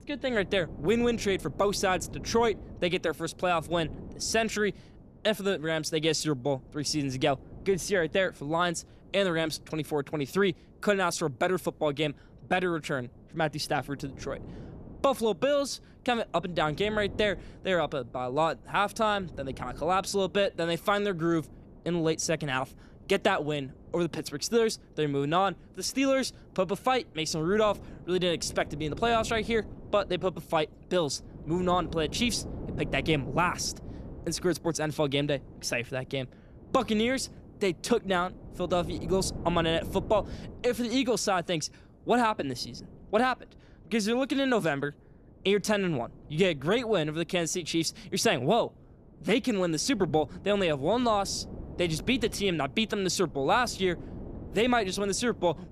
a good thing right there. Win-win trade for both sides. Detroit, they get their first playoff win, the century, and for the Rams, they get a Super Bowl three seasons ago. Good to see right there for the Lions and the Rams, 24-23. Couldn't ask for a better football game, better return from Matthew Stafford to Detroit. Buffalo Bills, kind of an up-and-down game right there. They are up by a lot at halftime. Then they kind of collapse a little bit. Then they find their groove in the late second half, get that win over the Pittsburgh Steelers. They're moving on. The Steelers put up a fight. Mason Rudolph really didn't expect to be in the playoffs right here, but they put up a fight. Bills moving on to play the Chiefs. They picked that game last in Squared Sports NFL Game Day. Excited for that game. Buccaneers. They took down Philadelphia Eagles on Monday Night Football. If the Eagles side thinks, what happened this season? What happened? Because you're looking in November and you're 10 and 1. You get a great win over the Kansas City Chiefs. You're saying, whoa, they can win the Super Bowl. They only have one loss. They just beat the team, not beat them in the Super Bowl last year. They might just win the Super Bowl